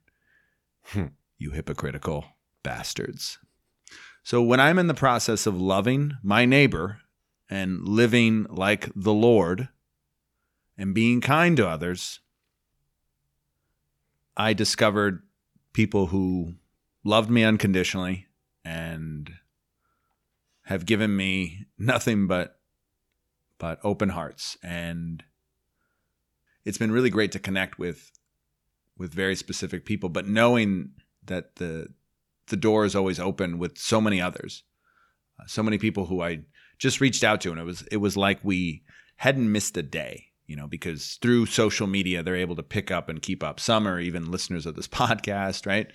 you hypocritical bastards. So when I'm in the process of loving my neighbor and living like the Lord and being kind to others I discovered people who loved me unconditionally and have given me nothing but but open hearts and it's been really great to connect with with very specific people but knowing that the the door is always open with so many others. Uh, so many people who I just reached out to and it was it was like we hadn't missed a day you know because through social media they're able to pick up and keep up some are even listeners of this podcast, right